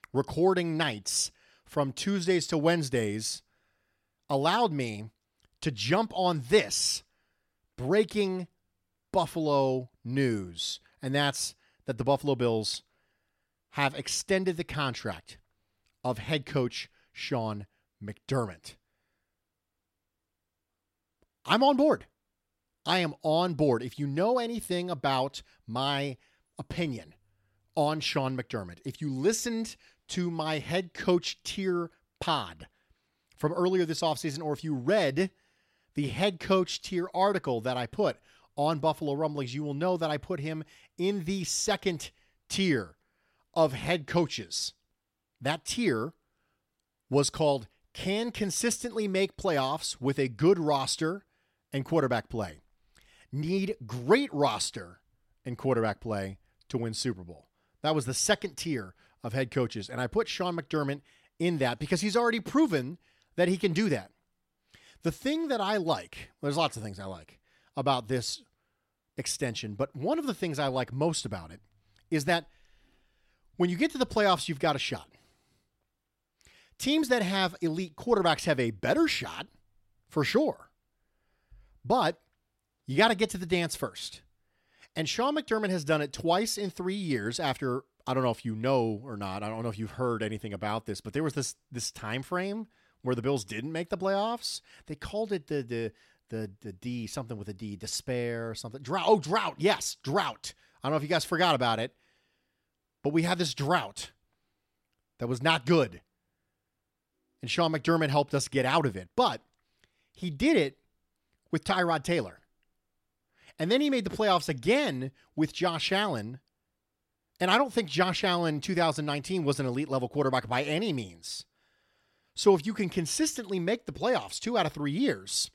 recording nights from Tuesdays to Wednesdays allowed me to jump on this breaking Buffalo news. And that's that the Buffalo Bills have extended the contract of head coach Sean McDermott. I'm on board. I am on board. If you know anything about my opinion on Sean McDermott, if you listened to my head coach tier pod from earlier this offseason, or if you read the head coach tier article that I put on Buffalo Rumblings, you will know that I put him in the second tier of head coaches. That tier was called Can Consistently Make Playoffs with a Good Roster and Quarterback Play need great roster and quarterback play to win Super Bowl. That was the second tier of head coaches and I put Sean McDermott in that because he's already proven that he can do that. The thing that I like, well, there's lots of things I like about this extension, but one of the things I like most about it is that when you get to the playoffs you've got a shot. Teams that have elite quarterbacks have a better shot, for sure. But you got to get to the dance first. And Sean McDermott has done it twice in 3 years after I don't know if you know or not, I don't know if you've heard anything about this, but there was this this time frame where the Bills didn't make the playoffs. They called it the the the the D something with a D, Despair or something. Drought. Oh, drought. Yes, drought. I don't know if you guys forgot about it. But we had this drought that was not good. And Sean McDermott helped us get out of it. But he did it with Tyrod Taylor and then he made the playoffs again with Josh Allen. And I don't think Josh Allen in 2019 was an elite level quarterback by any means. So, if you can consistently make the playoffs two out of three years